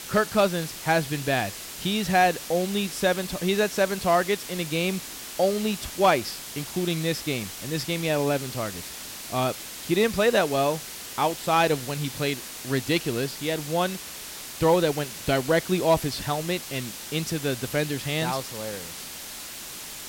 Kirk Cousins has been bad. He's had only seven. Ta- he's had seven targets in a game only twice, including this game. And this game, he had eleven targets. Uh, he didn't play that well outside of when he played ridiculous. He had one. Throw that went directly off his helmet and into the defender's hands. That was hilarious.